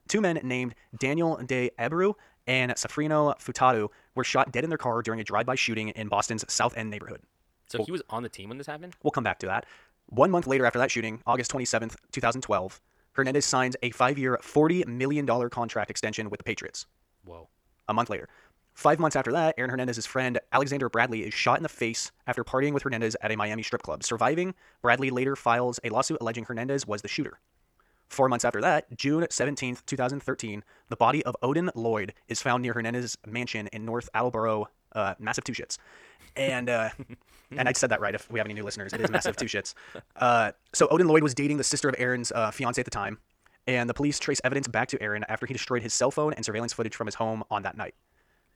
two men named Daniel De Ebru and Safrino Futadu. Were shot dead in their car during a drive by shooting in Boston's South End neighborhood. So we'll, he was on the team when this happened? We'll come back to that. One month later, after that shooting, August 27th, 2012, Hernandez signs a five year, $40 million contract extension with the Patriots. Whoa. A month later five months after that aaron hernandez's friend alexander bradley is shot in the face after partying with hernandez at a miami strip club surviving bradley later files a lawsuit alleging hernandez was the shooter four months after that june 17 2013 the body of odin lloyd is found near hernandez's mansion in north attleboro uh, massachusetts and uh, and I said that right if we have any new listeners. It is massive, two shits. Uh, so Odin Lloyd was dating the sister of Aaron's uh, fiance at the time. And the police trace evidence back to Aaron after he destroyed his cell phone and surveillance footage from his home on that night.